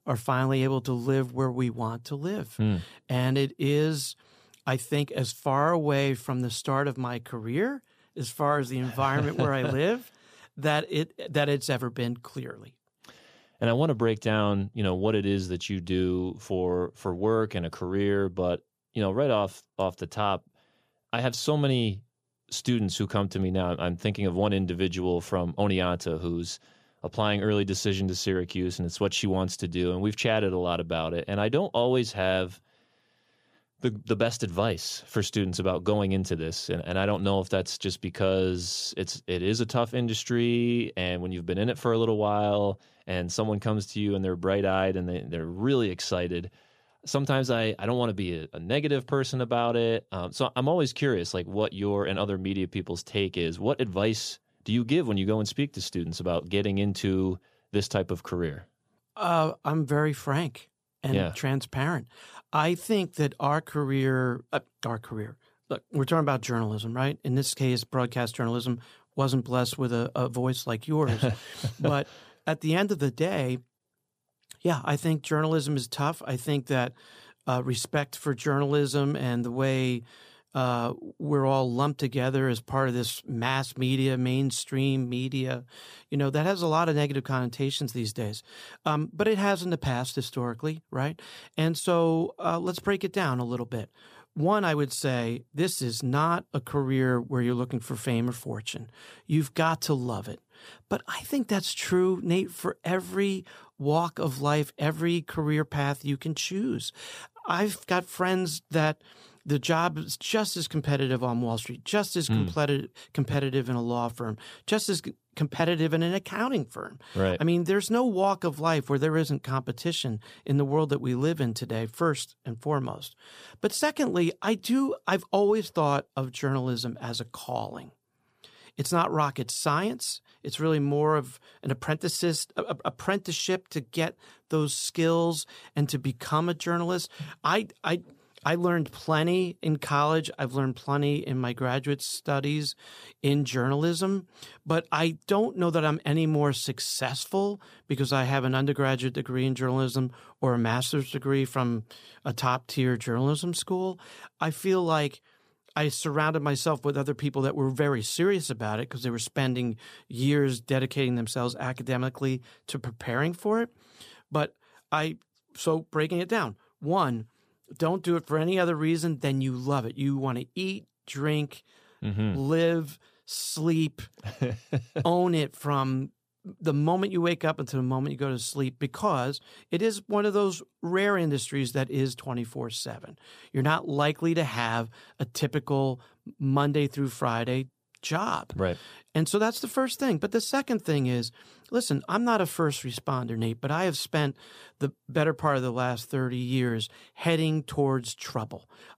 are finally able to live where we want to live. Mm. And it is, I think, as far away from the start of my career as far as the environment where I live that, it, that it's ever been clearly. And I want to break down, you know, what it is that you do for for work and a career. But you know, right off off the top, I have so many students who come to me now. I'm thinking of one individual from Oniata who's applying early decision to Syracuse, and it's what she wants to do. And we've chatted a lot about it. And I don't always have. The, the best advice for students about going into this and, and i don't know if that's just because it's it is a tough industry and when you've been in it for a little while and someone comes to you and they're bright-eyed and they, they're really excited sometimes i, I don't want to be a, a negative person about it um, so i'm always curious like what your and other media people's take is what advice do you give when you go and speak to students about getting into this type of career uh, i'm very frank and yeah. transparent. I think that our career, uh, our career, look, we're talking about journalism, right? In this case, broadcast journalism wasn't blessed with a, a voice like yours. but at the end of the day, yeah, I think journalism is tough. I think that uh, respect for journalism and the way uh, we're all lumped together as part of this mass media, mainstream media. You know that has a lot of negative connotations these days. Um, but it has in the past historically, right? And so uh, let's break it down a little bit. One, I would say this is not a career where you're looking for fame or fortune. You've got to love it. But I think that's true, Nate. For every walk of life, every career path you can choose. I've got friends that. The job is just as competitive on Wall Street, just as mm. comple- competitive in a law firm, just as c- competitive in an accounting firm. Right. I mean there's no walk of life where there isn't competition in the world that we live in today first and foremost. But secondly, I do – I've always thought of journalism as a calling. It's not rocket science. It's really more of an a- apprenticeship to get those skills and to become a journalist. I, I – I learned plenty in college. I've learned plenty in my graduate studies in journalism, but I don't know that I'm any more successful because I have an undergraduate degree in journalism or a master's degree from a top tier journalism school. I feel like I surrounded myself with other people that were very serious about it because they were spending years dedicating themselves academically to preparing for it. But I, so breaking it down, one, don't do it for any other reason than you love it. You want to eat, drink, mm-hmm. live, sleep, own it from the moment you wake up until the moment you go to sleep because it is one of those rare industries that is 24 7. You're not likely to have a typical Monday through Friday job. Right. And so that's the first thing, but the second thing is, listen, I'm not a first responder Nate, but I have spent the better part of the last 30 years heading towards trouble.